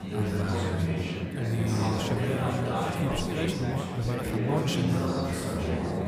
אבל אני שומע, כי פשוט נראה לי שבמהלך המון שנים